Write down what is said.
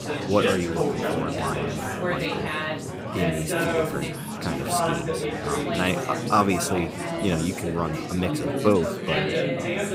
what are you looking for in lyman michael in these two different kind of schemes um, and i obviously you know you can run a mix of both but